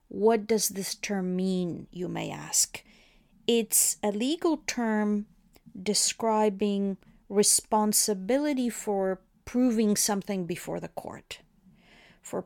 What does this term mean, you may ask? It's a legal term describing responsibility for proving something before the court. For